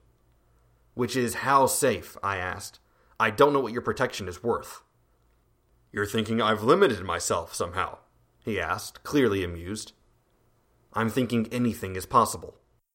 which is how safe i asked i don't know what your protection is worth you're thinking i've limited myself somehow. He asked, clearly amused. I'm thinking anything is possible.